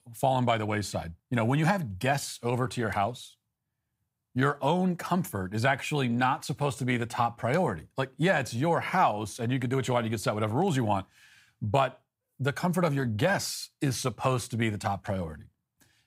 fallen by the wayside you know when you have guests over to your house your own comfort is actually not supposed to be the top priority. Like, yeah, it's your house and you can do what you want, you can set whatever rules you want, but the comfort of your guests is supposed to be the top priority.